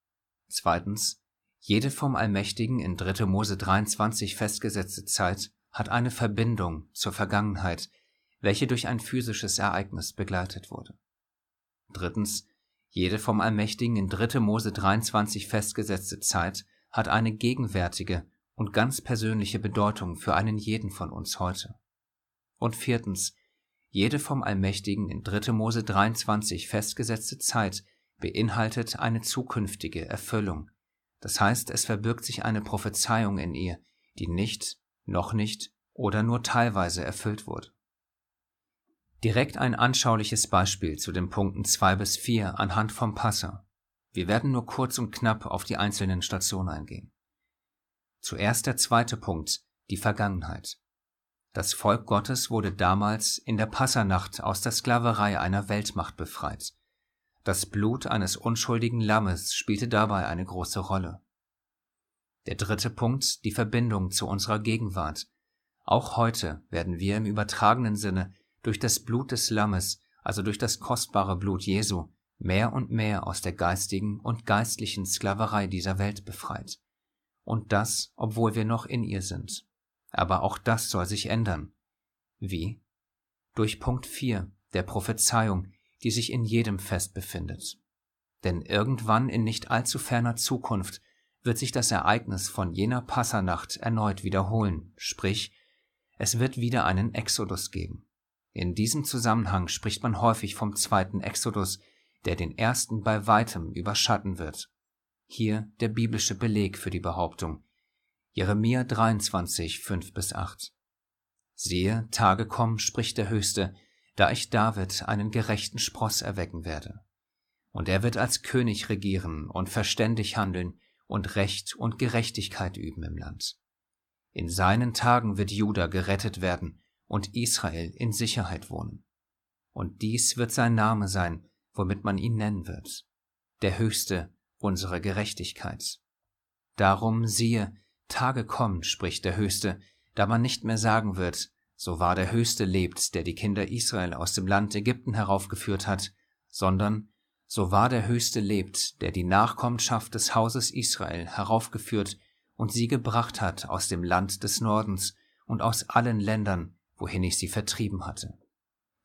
Zweitens, jede vom Allmächtigen in Dritte Mose 23 festgesetzte Zeit hat eine Verbindung zur Vergangenheit, welche durch ein physisches Ereignis begleitet wurde. Drittens, jede vom Allmächtigen in Dritte Mose 23 festgesetzte Zeit hat eine gegenwärtige und ganz persönliche Bedeutung für einen jeden von uns heute. Und viertens, jede vom Allmächtigen in 3. Mose 23 festgesetzte Zeit beinhaltet eine zukünftige Erfüllung. Das heißt, es verbirgt sich eine Prophezeiung in ihr, die nicht, noch nicht oder nur teilweise erfüllt wurde. Direkt ein anschauliches Beispiel zu den Punkten 2 bis 4 anhand vom Passa. Wir werden nur kurz und knapp auf die einzelnen Stationen eingehen. Zuerst der zweite Punkt, die Vergangenheit. Das Volk Gottes wurde damals in der Passernacht aus der Sklaverei einer Weltmacht befreit. Das Blut eines unschuldigen Lammes spielte dabei eine große Rolle. Der dritte Punkt, die Verbindung zu unserer Gegenwart. Auch heute werden wir im übertragenen Sinne durch das Blut des Lammes, also durch das kostbare Blut Jesu, mehr und mehr aus der geistigen und geistlichen Sklaverei dieser Welt befreit. Und das, obwohl wir noch in ihr sind. Aber auch das soll sich ändern. Wie? Durch Punkt 4 der Prophezeiung, die sich in jedem Fest befindet. Denn irgendwann in nicht allzu ferner Zukunft wird sich das Ereignis von jener Passanacht erneut wiederholen, sprich es wird wieder einen Exodus geben. In diesem Zusammenhang spricht man häufig vom zweiten Exodus, der den ersten bei weitem überschatten wird hier der biblische beleg für die behauptung jeremia 23 5 bis 8 siehe tage kommen spricht der höchste da ich david einen gerechten spross erwecken werde und er wird als könig regieren und verständig handeln und recht und gerechtigkeit üben im land in seinen tagen wird juda gerettet werden und israel in sicherheit wohnen und dies wird sein name sein womit man ihn nennen wird, der Höchste unserer Gerechtigkeit. Darum siehe, Tage kommen, spricht der Höchste, da man nicht mehr sagen wird, so war der Höchste lebt, der die Kinder Israel aus dem Land Ägypten heraufgeführt hat, sondern so war der Höchste lebt, der die Nachkommenschaft des Hauses Israel heraufgeführt und sie gebracht hat aus dem Land des Nordens und aus allen Ländern, wohin ich sie vertrieben hatte.